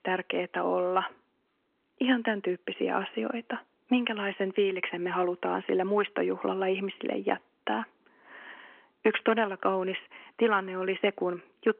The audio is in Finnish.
tärkeää olla? Ihan tämän tyyppisiä asioita. Minkälaisen fiiliksen me halutaan sillä muistojuhlalla ihmisille jättää? Yksi todella kaunis tilanne oli se, kun